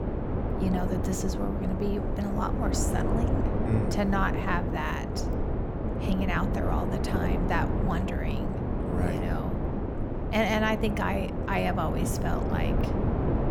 you know, that this is where we're going to be, it would have been a lot more settling mm. to not have that hanging out there all the time, that wondering. Right. You know. And and I think I I have always felt like